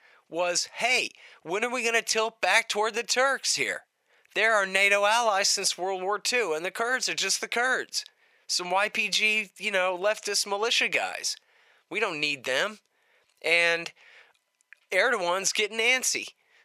was hey, when are we going to tilt back toward the Turks here? They're our NATO allies since World War II, and the Kurds are just the Kurds. Some YPG, you know, leftist militia guys. We don't need them. And Erdogan's getting antsy.